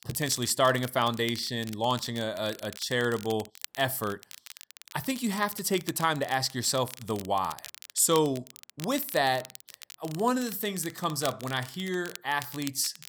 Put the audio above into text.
potentially starting a foundation, launching a, a charitable effort, I think you have to take the time to ask yourself the why. So, with that, one of the things that comes up when I hear athletes